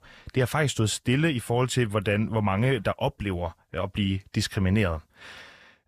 Det har faktisk stået stille i forhold til, hvordan hvor mange der oplever at blive diskrimineret.